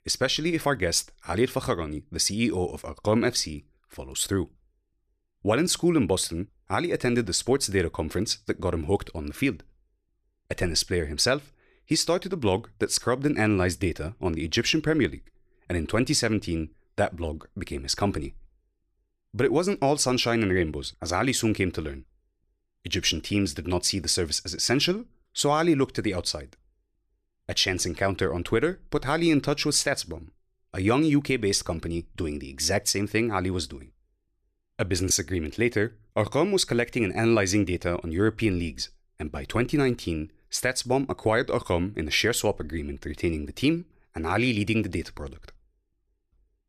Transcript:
especially if our guest, Ali Al the CEO of Arcom FC, follows through. While in school in Boston, Ali attended the sports data conference that got him hooked on the field. A tennis player himself, he started a blog that scrubbed and analyzed data on the Egyptian Premier League, and in 2017, that blog became his company. But it wasn't all sunshine and rainbows, as Ali soon came to learn. Egyptian teams did not see the service as essential, so Ali looked to the outside. A chance encounter on Twitter put Ali in touch with Statsbomb, a young UK based company doing the exact same thing Ali was doing. A business agreement later, Arcom was collecting and analyzing data on European leagues, and by 2019, StatsBomb acquired Arkham in a share swap agreement, retaining the team and Ali leading the data product.